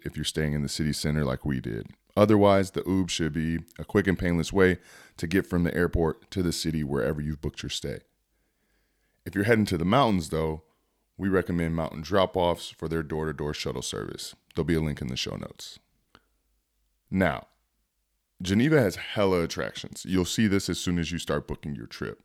if you're staying in the city center like we did. Otherwise, the Uber should be a quick and painless way to get from the airport to the city wherever you've booked your stay. If you're heading to the mountains though, we recommend Mountain Drop-offs for their door-to-door shuttle service. There'll be a link in the show notes. Now, Geneva has hella attractions. You'll see this as soon as you start booking your trip.